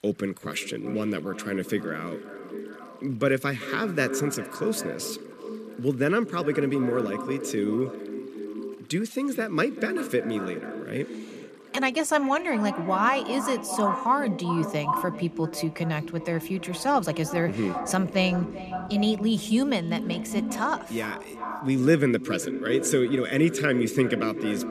open question, one that we're trying to figure out. But if I have that sense of closeness, well, then I'm probably going to be more likely to do things that might benefit me later, right? And I guess I'm wondering, like, why is it so hard, do you think, for people to connect with their future selves? Like, is there mm-hmm. something innately human that makes it tough? Yeah. It- we live in the present, right? So, you know, anytime you think about these